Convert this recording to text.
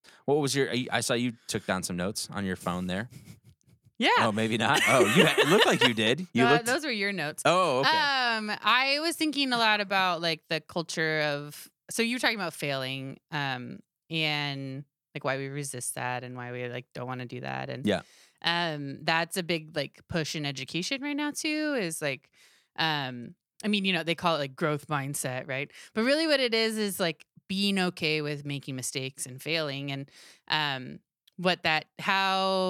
what was your I saw you took down some notes on your phone there. Yeah. Oh, maybe not. Oh, you ha- look like you did. You uh, looked- those were your notes. Oh, okay. Um, I was thinking a lot about like the culture of so you were talking about failing, um and like why we resist that and why we like don't want to do that. And yeah. Um that's a big like push in education right now too, is like, um I mean, you know, they call it like growth mindset, right? But really what it is is like being okay with making mistakes and failing and um what that how